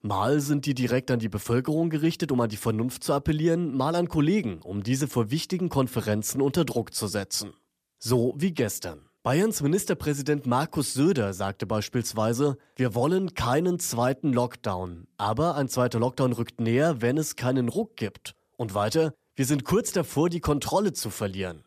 Mal sind die direkt an die Bevölkerung gerichtet, um an die Vernunft zu appellieren, mal an Kollegen, um diese vor wichtigen Konferenzen unter Druck zu setzen. So wie gestern. Bayerns Ministerpräsident Markus Söder sagte beispielsweise, wir wollen keinen zweiten Lockdown, aber ein zweiter Lockdown rückt näher, wenn es keinen Ruck gibt. Und weiter, wir sind kurz davor, die Kontrolle zu verlieren.